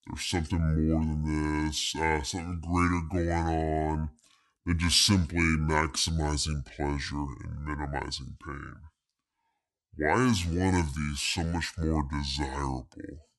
there's something more than this uh, something greater going on than just simply maximizing pleasure and minimizing pain why is one of these so much more desirable